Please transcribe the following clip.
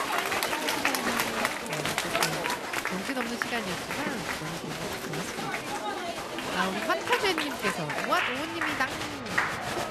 네 어쨌든. 정신없는 시간이었지만, 너무 반갑고 좋았습니다. 아, 우리 환타제님께서, 우앗, 오 님이 낭, 혹,